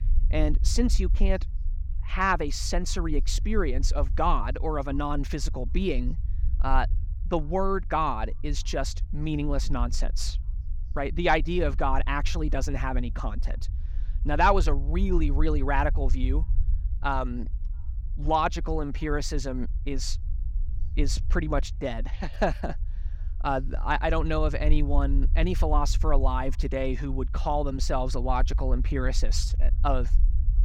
and since you can't have a sensory experience of God or of a non-physical being, uh, the word "God" is just meaningless nonsense, right? The idea of God actually doesn't have any content. Now that was a really, really radical view. Um, logical empiricism is is pretty much dead. Uh, I, I don't know of anyone any philosopher alive today who would call themselves a logical empiricist of